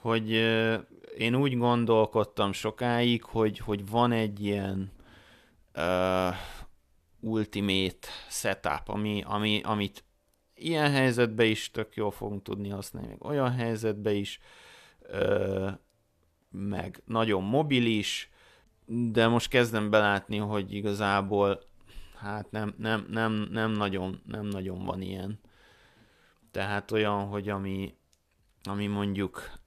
hogy euh, én úgy gondolkodtam sokáig, hogy, hogy van egy ilyen euh, ultimate setup, ami, ami, amit ilyen helyzetbe is tök jól fogunk tudni használni, meg olyan helyzetbe is, euh, meg nagyon mobilis, de most kezdem belátni, hogy igazából hát nem, nem, nem, nem nagyon, nem nagyon van ilyen. Tehát olyan, hogy ami, ami, mondjuk